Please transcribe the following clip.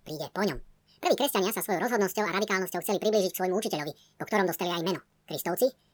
príde po ňom. Prví kresťania sa svojou rozhodnosťou a radikálnosťou chceli priblížiť k svojmu učiteľovi, po ktorom dostali aj meno. Kristovci,